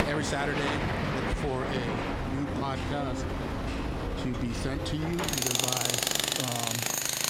every Saturday, look for a new podcast to be sent to you either by um,